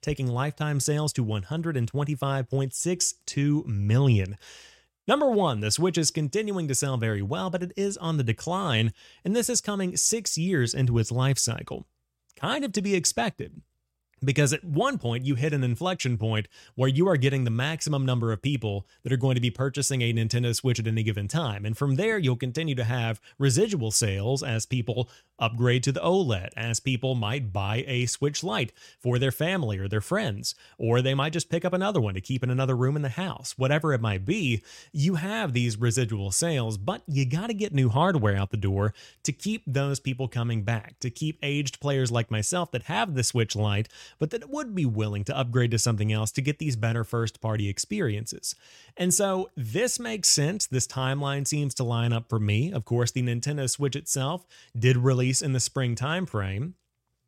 taking lifetime sales to 125.62 million. Number one, the Switch is continuing to sell very well, but it is on the decline, and this is coming six years into its life cycle. Kind of to be expected. Because at one point you hit an inflection point where you are getting the maximum number of people that are going to be purchasing a Nintendo Switch at any given time. And from there, you'll continue to have residual sales as people upgrade to the OLED, as people might buy a Switch Lite for their family or their friends, or they might just pick up another one to keep in another room in the house. Whatever it might be, you have these residual sales, but you got to get new hardware out the door to keep those people coming back, to keep aged players like myself that have the Switch Lite. But that it would be willing to upgrade to something else to get these better first party experiences. And so this makes sense. This timeline seems to line up for me. Of course, the Nintendo Switch itself did release in the spring timeframe.